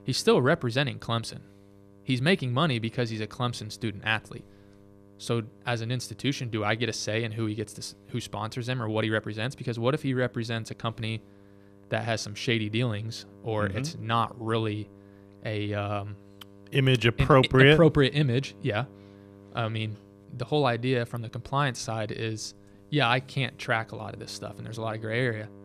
he's still representing Clemson he's making money because he's a Clemson student athlete, so as an institution, do I get a say in who he gets to s- who sponsors him or what he represents because what if he represents a company that has some shady dealings or mm-hmm. it's not really a um Image appropriate. Appropriate image. Yeah. I mean, the whole idea from the compliance side is, yeah, I can't track a lot of this stuff and there's a lot of gray area.